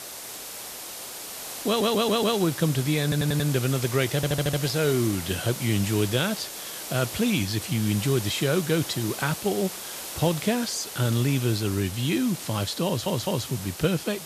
Well, we've come to the end of another great episode. Hope you enjoyed that. Uh, please, if you enjoyed the show, go to Apple Podcasts and leave us a review. Five stars would be